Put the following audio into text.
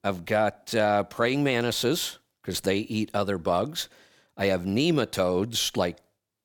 I've got uh, praying mantises because they eat other bugs. I have nematodes,